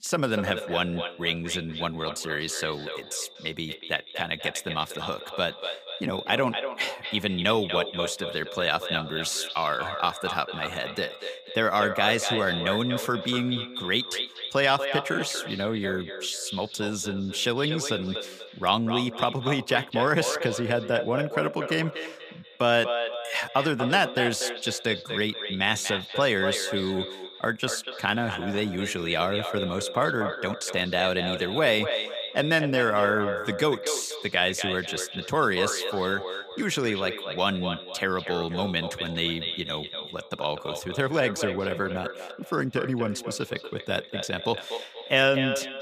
some of them have won rings and one World Series, so it's maybe that kind of gets them off the hook, but. You know, I don't even know what most of their playoff numbers are off the top of my head. There are guys who are known for being great playoff pitchers, you know, your smoltas and Shillings, and wrongly, probably Jack Morris, because he had that one incredible game. But other than that, there's just a great mass of players who are just kind of who they usually are for the most part, or don't stand out in either way. And then there are the goats the guys who are just notorious for usually like one terrible moment when they you know let the ball go through their legs or whatever not referring to anyone specific with that example and